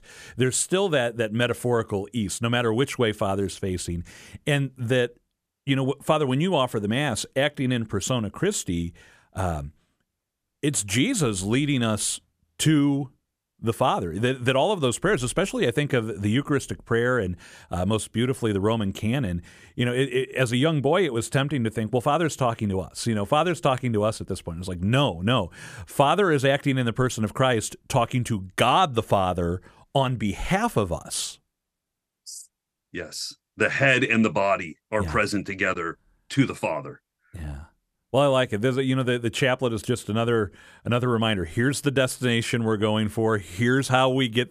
there's still that that metaphorical east, no matter which way Father's facing, and that you know, Father, when you offer the Mass, acting in persona Christi, um, it's Jesus leading us to. The Father, that, that all of those prayers, especially I think of the Eucharistic prayer and uh, most beautifully the Roman canon. You know, it, it, as a young boy, it was tempting to think, well, Father's talking to us. You know, Father's talking to us at this point. It's like, no, no. Father is acting in the person of Christ, talking to God the Father on behalf of us. Yes. The head and the body are yeah. present together to the Father. Yeah. Well, I like it. A, you know, the, the chaplet is just another another reminder. Here's the destination we're going for. Here's how we get